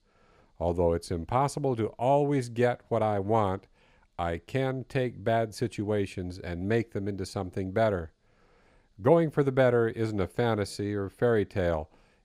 Although it's impossible to always get what I want, I can take bad situations and make them into something better. Going for the better isn't a fantasy or fairy tale.